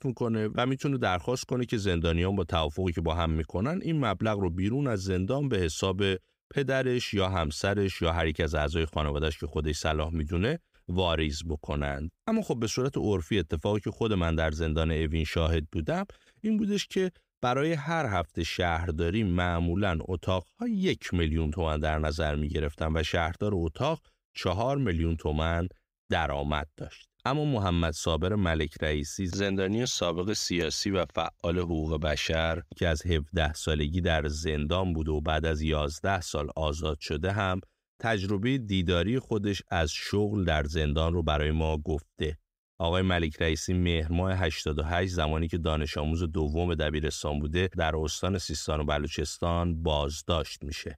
میکنه و میتونه درخواست کنه که زندانیان با توافقی که با هم میکنن این مبلغ رو بیرون از زندان به حساب پدرش یا همسرش یا هر از اعضای خانوادهش که خودش صلاح میدونه واریز بکنند اما خب به صورت عرفی اتفاقی که خود من در زندان اوین شاهد بودم این بودش که برای هر هفته شهرداری معمولا اتاق یک میلیون تومن در نظر می گرفتن و شهردار اتاق 4 میلیون تومن درآمد داشت. اما محمد صابر ملک رئیسی زندانی سابق سیاسی و فعال حقوق بشر که از 17 سالگی در زندان بود و بعد از 11 سال آزاد شده هم تجربه دیداری خودش از شغل در زندان رو برای ما گفته. آقای ملک رئیسی مهر ماه 88 زمانی که دانش آموز دوم دبیرستان بوده در استان سیستان و بلوچستان بازداشت میشه.